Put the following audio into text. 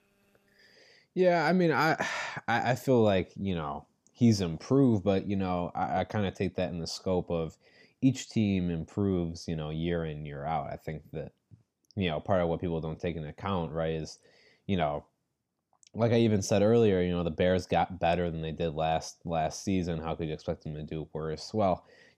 yeah i mean i i feel like you know he's improved but you know i, I kind of take that in the scope of each team improves, you know, year in, year out. I think that, you know, part of what people don't take into account, right, is, you know, like I even said earlier, you know, the Bears got better than they did last last season. How could you expect them to do worse? Well,